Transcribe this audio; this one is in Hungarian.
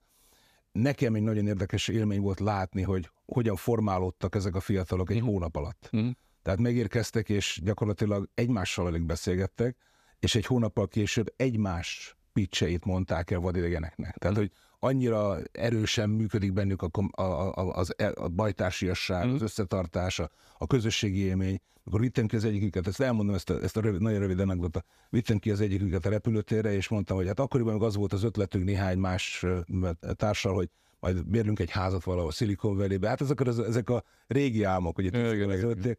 Nekem egy nagyon érdekes élmény volt látni, hogy hogyan formálódtak ezek a fiatalok mm-hmm. egy hónap alatt. Mm. Tehát megérkeztek, és gyakorlatilag egymással elég beszélgettek, és egy hónappal később egymás. Picseit mondták el vadidegeneknek. Tehát, mm. hogy annyira erősen működik bennük a kom- a- a- a- a bajtársiasság, mm. az bajtársiasság, az összetartása, a közösségi élmény. Mikor vittem ki az egyiküket, ezt elmondom ezt a, ezt a röv- nagyon rövid en vittem ki az egyiküket a repülőtérre, és mondtam, hogy hát akkoriban az volt az ötletünk néhány más társal, hogy majd bérünk egy házat valahol a be hát ez akkor az, ezek a régi álmok, hogy itt